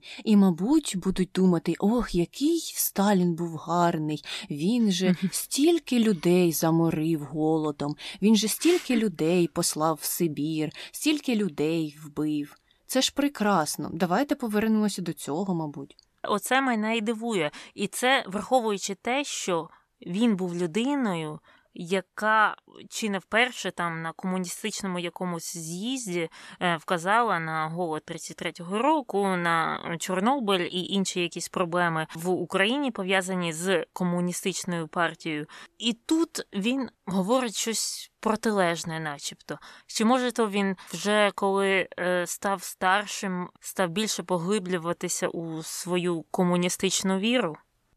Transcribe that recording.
і, мабуть, будуть думати, ох, який Сталін був гарний. Він же стільки людей заморив голодом, він же стільки людей послав в Сибір, стільки людей вбив. Це ж прекрасно. Давайте повернемося до цього, мабуть. Оце мене і дивує, і це враховуючи те, що він був людиною, яка чи не вперше там на комуністичному якомусь з'їзді е, вказала на голод 33-го року на Чорнобиль і інші якісь проблеми в Україні пов'язані з комуністичною партією. І тут він говорить щось. Протилежне, начебто, чи може то він вже коли став старшим, став більше поглиблюватися у свою комуністичну віру?